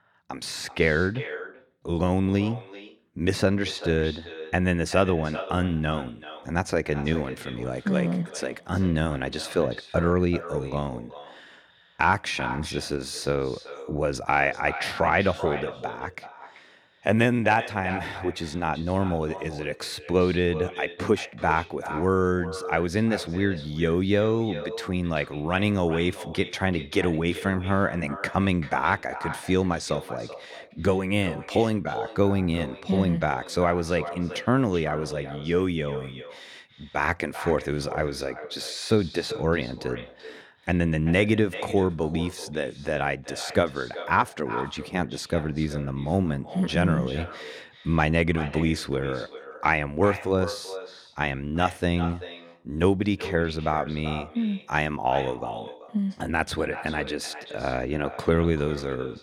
i'm scared lonely misunderstood and then this other one unknown and that's like a new one for me like mm-hmm. like it's like unknown i just feel like utterly alone actions this is so was I I try to hold it back. And then that time, which is not normal, is it exploded. I pushed back with words. I was in this weird yo-yo between like running away, from, get trying to get away from her and then coming back. I could feel myself like going in, pulling back, going in, pulling mm-hmm. back. So I was like internally, I was like yo-yoing back and forth. It was I was like just so disoriented. And then the negative core beliefs that that I discovered afterwards—you can't discover these in the moment. Generally, my negative beliefs were: I am worthless, I am nothing, nobody cares about me, mm. I am all alone. Mm. And that's what. It, and I just, uh, you know, clearly those are